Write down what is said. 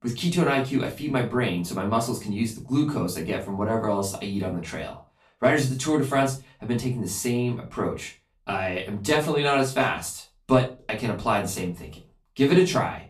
With Ketone IQ, I feed my brain so my muscles can use the glucose I get from whatever else I eat on the trail. Riders of the Tour de France have been taking the same approach. I am definitely not as fast, but I can apply the same thinking. Give it a try.